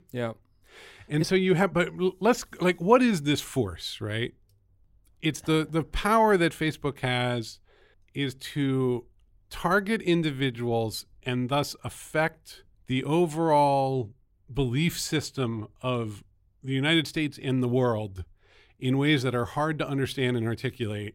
yeah and it's, so you have but let's like what is this force right it's the the power that facebook has is to target individuals and thus affect the overall belief system of the United States and the world in ways that are hard to understand and